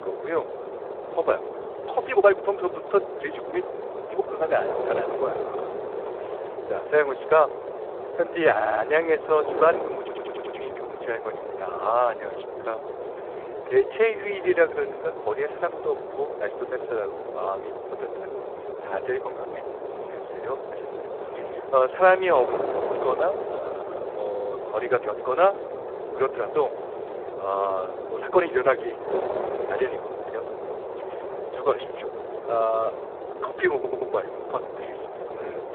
거고요. 커봐요. 커피 모바일 쿠폰서부터 돼지꿈이 효과가 나타나는 거야. 자, 서영호 씨가 현디 안양에서 주간 근무 중인 경찰관입니다. 아, 안녕하십니까. 대체 휴일이라 그러는가, 거리에 사람도 없고, 날씨도 쌀쌀하고 마음이 헛헛하네요. 다들 건강에 유의하세요. 하셨는데. 어, 사람이 없거나, 어, 뭐, 거리가 볕거나, 그렇더라도, 어, 뭐, 사건이 일어나기 마련인 것 같아요. 음, 수고하십시오. 어, 커피모바일 쿠폰 드리겠습니다.